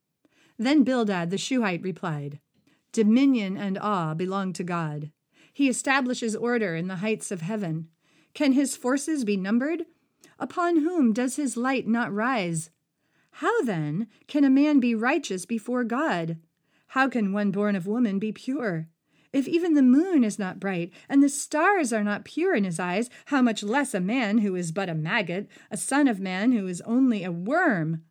Then Bildad the Shuhite replied Dominion and awe belong to God. He establishes order in the heights of heaven. Can his forces be numbered? Upon whom does his light not rise? How then can a man be righteous before God? How can one born of woman be pure? If even the moon is not bright, and the stars are not pure in his eyes, how much less a man who is but a maggot, a son of man who is only a worm?